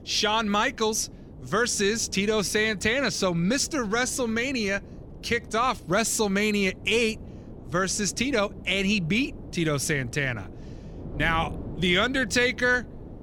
Shawn Michaels versus Tito Santana. So Mr. WrestleMania kicked off WrestleMania 8 versus Tito, and he beat Tito Santana. Now, The Undertaker